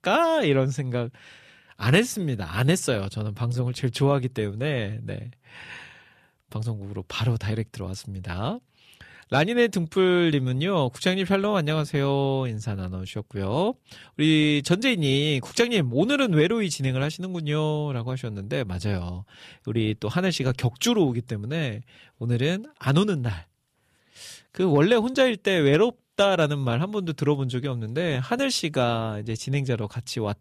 이런 생각 안 했습니다. 안 했어요. 저는 방송을 제일 좋아하기 때문에, 네. 방송국으로 바로 다이렉트로 왔습니다. 라닌의 등풀님은요, 국장님, 샬로 안녕하세요. 인사 나눠주셨고요 우리 전재인이, 국장님, 오늘은 외로이 진행을 하시는군요. 라고 하셨는데, 맞아요. 우리 또 하늘씨가 격주로 오기 때문에, 오늘은 안 오는 날. 그 원래 혼자일 때 외롭다라는 말한 번도 들어본 적이 없는데, 하늘씨가 이제 진행자로 같이